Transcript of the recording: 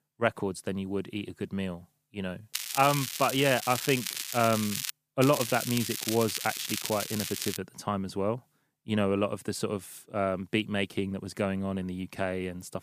records than you would eat a good meal, you know. Um, but yeah, I think um a lot of that music was actually quite innovative at the time as well. You know, a lot of the sort of um, beat making that was going on in the UK and